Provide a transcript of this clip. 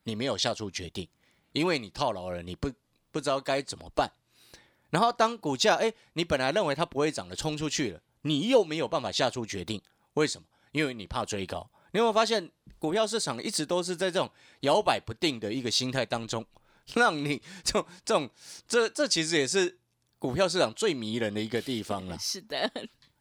？你没有下出决定。因为你套牢了，你不不知道该怎么办。然后当股价诶，你本来认为它不会涨的，冲出去了，你又没有办法下出决定。为什么？因为你怕追高。你有没有发现，股票市场一直都是在这种摇摆不定的一个心态当中，让你这这种这这其实也是股票市场最迷人的一个地方了。是的